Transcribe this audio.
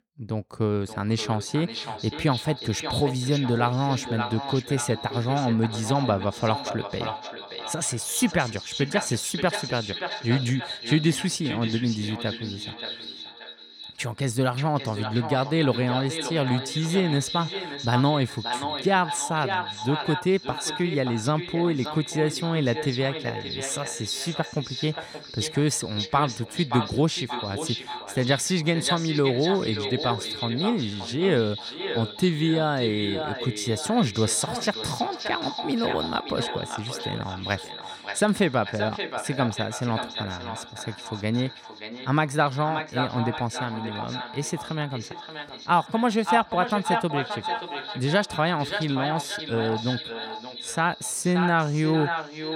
Donc euh, c'est un échancier. Et puis en fait que je provisionne de l'argent, je mets de côté cet argent en me disant, bah va falloir que je le paye. Ça c'est super dur. Je peux te dire, c'est super, super dur. J'ai eu, du, j'ai eu des soucis en 2018 à cause de ça. Tu encaisses de l'argent, tu as envie de le garder, le réinvestir, l'utiliser, n'est-ce pas? Ben non, il faut que tu gardes ça de côté parce qu'il y a les impôts et les cotisations et la TVA qui arrivent. Et ça, c'est super compliqué parce que c'est, on parle tout de suite de gros chiffres, quoi. Si, c'est-à-dire, si je gagne 100 000 euros et que je dépense 30 000, j'ai euh, en TVA et cotisations, je dois sortir 30, 40 000 euros de ma poche, quoi. C'est juste énorme. Bref, ça me fait pas peur. C'est comme ça, c'est l'entrepreneur. Hein. C'est pour ça qu'il faut gagner. Un max d'argent et en dépenser un minimum. Et c'est très bien comme ça. Alors, comment je vais faire pour atteindre cet objectif Déjà, je travaille en freelance. Euh, donc, ça, scénario, euh,